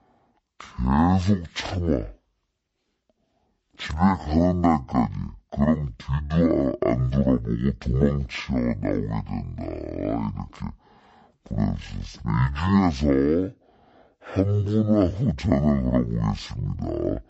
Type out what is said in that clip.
계속 참아. 집에 가는 날까지. 그럼 뒤도 안 돌아보고 도망치어 나오게 된다. 이렇게 보내주셨습니다. 이 중에서 한 분하고 전화 걸어보겠습니다.